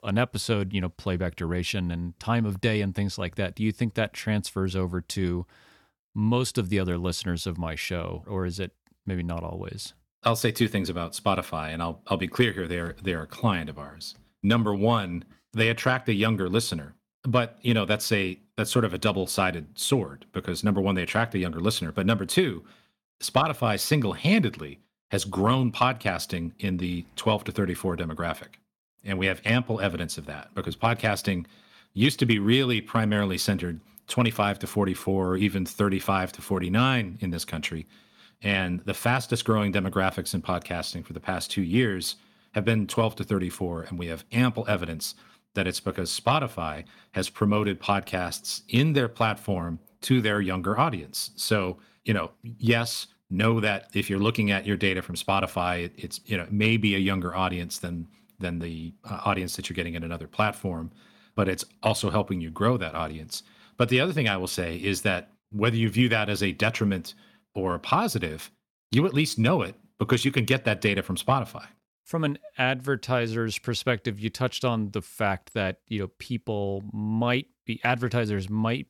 an episode, you know, playback duration and time of day and things like that, do you think that transfers over to most of the other listeners of my show, or is it maybe not always? I'll say two things about Spotify and I'll I'll be clear here they are they are a client of ours. Number 1, they attract a younger listener. But, you know, that's a that's sort of a double-sided sword because number 1 they attract a younger listener, but number 2, Spotify single-handedly has grown podcasting in the 12 to 34 demographic. And we have ample evidence of that because podcasting used to be really primarily centered 25 to 44, or even 35 to 49 in this country and the fastest growing demographics in podcasting for the past 2 years have been 12 to 34 and we have ample evidence that it's because Spotify has promoted podcasts in their platform to their younger audience so you know yes know that if you're looking at your data from Spotify it's you know it maybe a younger audience than than the audience that you're getting in another platform but it's also helping you grow that audience but the other thing i will say is that whether you view that as a detriment or a positive, you at least know it because you can get that data from Spotify. From an advertiser's perspective, you touched on the fact that, you know, people might be, advertisers might